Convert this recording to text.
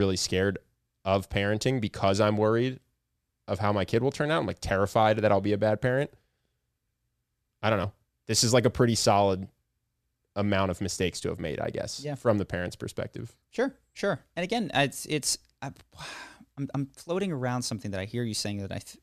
scared of parenting because I'm worried of how my kid will turn out, I'm like terrified that I'll be a bad parent. I don't know. This is like a pretty solid amount of mistakes to have made, I guess, yeah. from the parents perspective. Sure, sure. And again, it's it's I, I'm I'm floating around something that I hear you saying that I, th-